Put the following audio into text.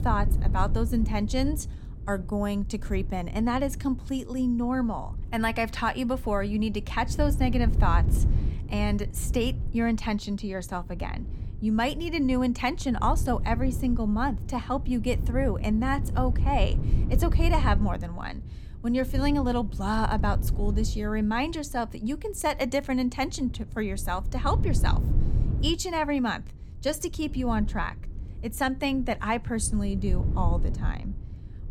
thoughts about those intentions are going to creep in, and that is completely normal. And like I've taught you before, you need to catch those negative thoughts and state your intention to yourself again. You might need a new intention also every single month to help you get through, and that's okay. It's okay to have more than one. When you're feeling a little blah about school this year, remind yourself that you can set a different intention to, for yourself to help yourself each and every month just to keep you on track. It's something that I personally do all the time.